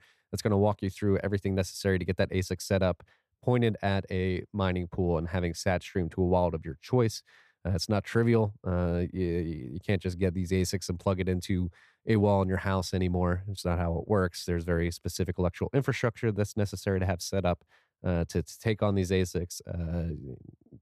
that's going to walk you through everything necessary to get that ASIC set up pointed at a mining pool and having sat stream to a wallet of your choice uh, it's not trivial uh, you, you can't just get these asics and plug it into a wall in your house anymore it's not how it works there's very specific electrical infrastructure that's necessary to have set up uh, to, to take on these asics uh,